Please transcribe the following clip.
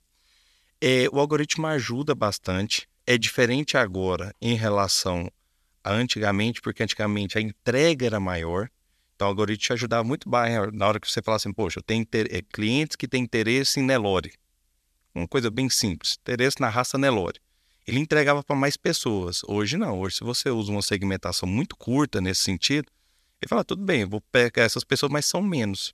É, o algoritmo ajuda bastante, é diferente agora em relação. Antigamente, porque antigamente a entrega era maior, então o algoritmo te ajudava muito mais Na hora que você falasse, assim, poxa, eu tenho inter... é clientes que têm interesse em Nelore, uma coisa bem simples: interesse na raça Nelore. Ele entregava para mais pessoas. Hoje, não. Hoje, se você usa uma segmentação muito curta nesse sentido, ele fala: tudo bem, eu vou pegar essas pessoas, mas são menos,